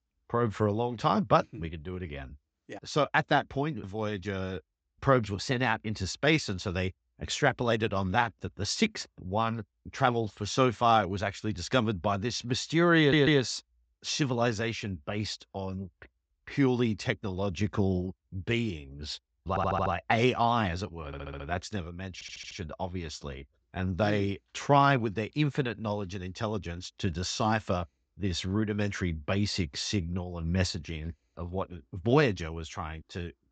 probe for a long time, but we could do it again. Yeah. So at that point, Voyager probes were sent out into space and so they. Extrapolated on that, that the sixth one traveled for so far was actually discovered by this mysterious civilization based on purely technological beings, like AI, as it were. That's never mentioned, obviously. And they try with their infinite knowledge and intelligence to decipher this rudimentary basic signal and messaging of what Voyager was trying to